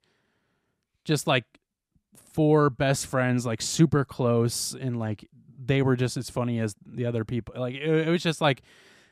just like four best friends, like super close, and like they were just as funny as the other people. Like it, it was just like,